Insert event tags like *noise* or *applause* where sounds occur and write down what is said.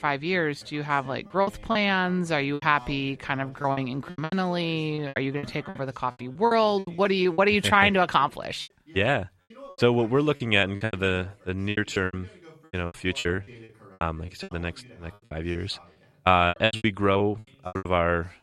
years, do you have like growth plans? Are you happy, kind of growing incrementally? Are you going to take over the coffee world? What are you What are you trying to accomplish? *laughs* yeah, so what we're looking at in kind of the the near term, you know, future, um, like I said, the next the next five years, uh, as we grow out of our